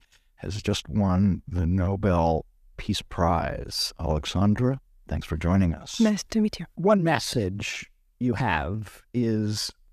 has just won the Nobel Peace Prize. Alexandra, thanks for joining us. Nice to meet you. One message you have is